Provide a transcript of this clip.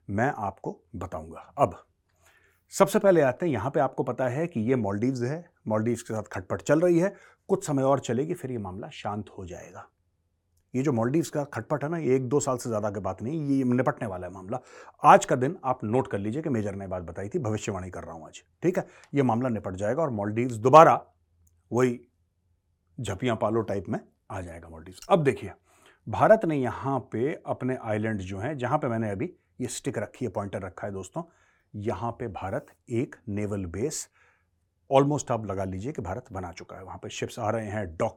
मैं आपको बताऊंगा अब सबसे पहले आते हैं यहां पे आपको पता है कि ये मॉलडीव है मॉलडीव के साथ खटपट चल रही है कुछ समय और चलेगी फिर ये मामला शांत हो जाएगा ये जो मॉल्डीवस का खटपट है ना ये एक दो साल से ज्यादा की बात नहीं ये निपटने वाला है मामला आज का दिन आप नोट कर लीजिए कि मेजर ने बात बताई थी भविष्यवाणी कर रहा हूं आज ठीक है यह मामला निपट जाएगा और मॉल्डीव दोबारा वही झपिया पालो टाइप में आ जाएगा मोलडीव अब देखिए भारत ने यहां पर अपने आईलैंड जो है जहां पर मैंने अभी ये स्टिक रखी है पॉइंटर रखा है दोस्तों यहां पे भारत एक नेवल बेस ऑलमोस्ट आप लगा लीजिए कि भारत बना चुका है वहां पे शिप्स आ रहे हैं डॉक